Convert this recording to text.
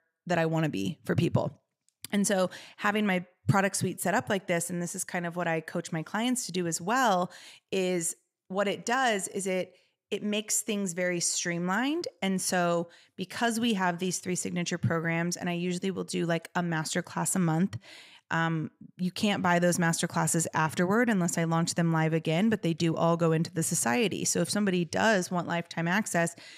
that I want to be for people. And so having my product suite set up like this and this is kind of what I coach my clients to do as well is what it does is it it makes things very streamlined, and so because we have these three signature programs, and I usually will do like a masterclass a month, um, you can't buy those masterclasses afterward unless I launch them live again. But they do all go into the society. So if somebody does want lifetime access